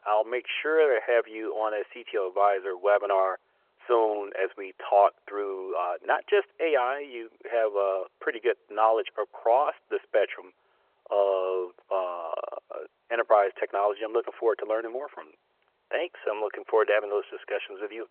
I'll make sure to have you on a CTO advisor webinar soon as we talk through uh, not just AI. You have a uh, pretty good knowledge across the spectrum of uh, enterprise technology i'm looking forward to learning more from you. thanks i'm looking forward to having those discussions with you